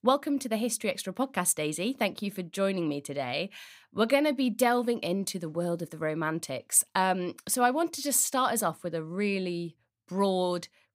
Welcome to the History Extra podcast, Daisy. Thank you for joining me today. We're going to be delving into the world of the Romantics. Um, so, I want to just start us off with a really broad